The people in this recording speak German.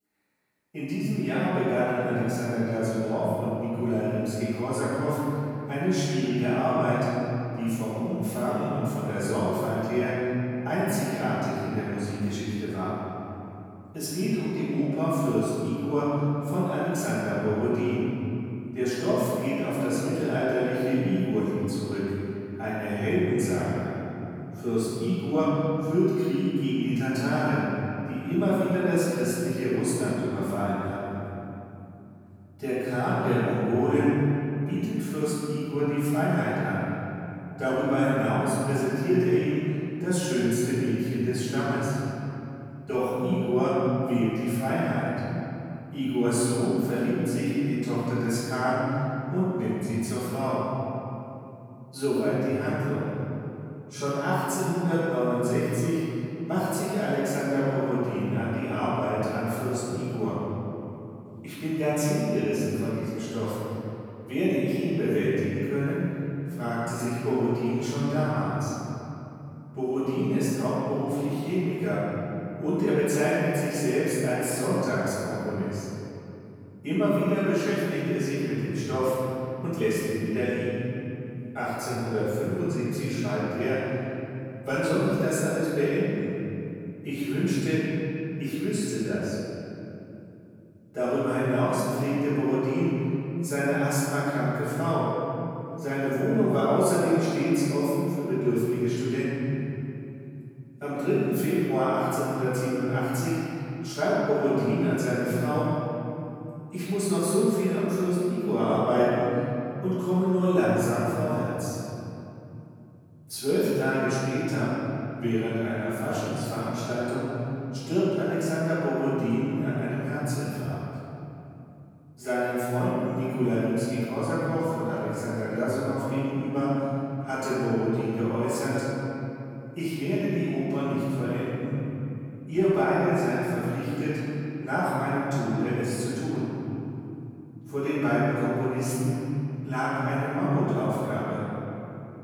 In diesem Jahr begannen Alexander Glasunow und Nikolai rimski korsakow eine schwierige Arbeit, die vom Umfang und von der Sorgfalt her einzigartig in der Musikgeschichte war. Es geht um die Oper Fürst Igor von Alexander Borodin. Der Stoff geht auf das mittelalterliche Igor-Lied zurück, eine Heldensaga. Fürst Igor führt Krieg gegen die Tataren, die immer wieder das christliche Russland überfallen hatten. Der Khan der Mongolen bietet Fürst Igor die Freiheit an. Darüber hinaus präsentiert er ihm das schönste Mädchen des Stammes. Doch Igor wählt die Freiheit. Igors Sohn verliebt sich in die Tochter des Kahn und nimmt sie zur Frau. Soweit die Handlung. Schon 1869 macht sich Alexander Borodin an die Arbeit an Fürst Igor. Ich bin ganz hingerissen von diesem Stoff. Werde ich ihn bewältigen können? fragte sich Borodin schon damals. Borodin ist hauptberuflich Chemiker. Und er bezeichnet sich selbst als Sonntagskomponist. Immer wieder beschäftigt er sich mit dem Stoff und lässt ihn wieder liegen. 1875 schreibt er, wann soll ich das alles beenden? Ich wünschte, ich wüsste das. Darüber hinaus pflegte Borodin seine asthmakranke Frau. Seine Wohnung war außerdem stets offen für bedürftige Studenten. Am 3. Februar 1887 schreibt Borodin an seine Frau, ich muss noch so viel am Fürst Igor arbeiten und komme nur langsam vorwärts. Zwölf Tage später, während einer Faschingsveranstaltung, stirbt Alexander Borodin an einem Herzinfarkt. Seinen Freunden Nikolai rimski korsakow und Alexander Glasunow gegenüber hatte Borodin geäußert, ich werde die Oper nicht vollenden. Ihr beide seid verpflichtet, nach meinem Tode es zu tun. Vor den beiden Komponisten lag eine Mammutaufgabe.